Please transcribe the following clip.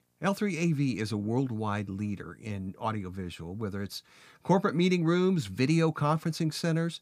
l3av is a worldwide leader in audiovisual, whether it's corporate meeting rooms, video conferencing centers,